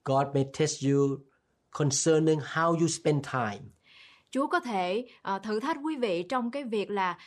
God may test you concerning how you spend time. Chúa có thể uh, thử thách quý vị trong cái việc là